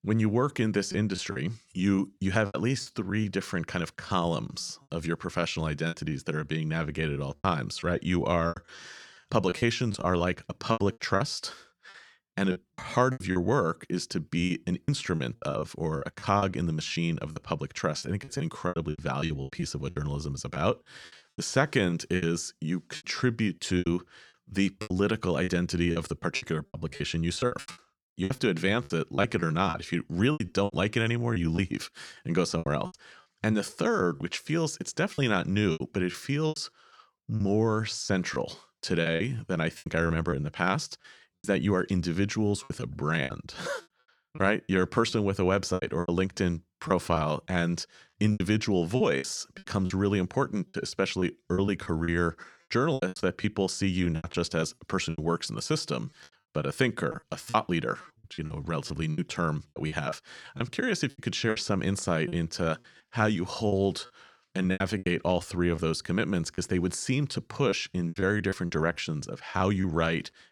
when you work in this industry you you have at least three different kind of columns of your professional identities that are being navigated at all times right you are publications are like a public trust and a part of your work is to be an instrument of or a cog in the machine of the public trust. I think that's an incredibly valuable piece of what journalism is about. The second is you contribute to the political identity of the particular publication you serve. You have to advance it, like it or not. If you really don't like it anymore, you leave and go somewhere else. And the third, which feels, it's definitely not new, but it feels more central today than I think I remember in the past is that you are individuals with a brand right you're a person with a website or a linkedin profile and individual voice becomes really important to especially early career journalists that people see you not just as a person who works in the system but a thinker a thought leader which you know a relatively new term that we have i'm curious if you could share some insight into how you hold and navigate all three of those commitments because they would seem to push in very different directions of how you write